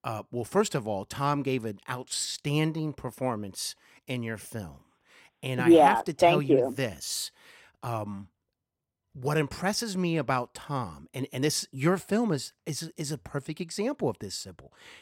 uh, well, first of all, Tom gave an outstanding performance in your film. And I yeah, have to tell you. you this, um, what impresses me about Tom, and, and this, your film is, is, is a perfect example of this, Sybil,